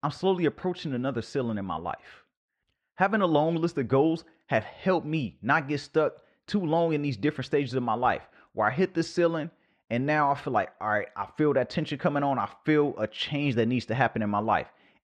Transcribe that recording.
i'm slowly approaching another ceiling in my life having a long list of goals have helped me not get stuck too long in these different stages of my life where i hit this ceiling and now I feel like, all right, I feel that tension coming on. I feel a change that needs to happen in my life.